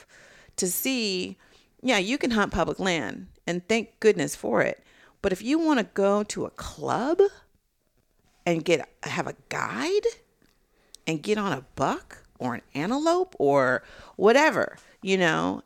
to see yeah you can hunt public land and thank goodness for it but if you want to go to a club and get have a guide and get on a buck or an antelope or whatever you know